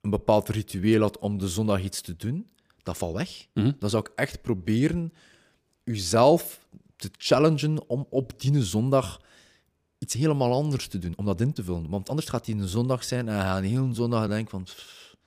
een bepaald ritueel had om de zondag iets te doen. Dat valt weg. Mm-hmm. Dan zou ik echt proberen jezelf te challengen om op die zondag. Iets helemaal anders te doen, om dat in te vullen. Want anders gaat die een zondag zijn en hij gaat een hele zondag denken van...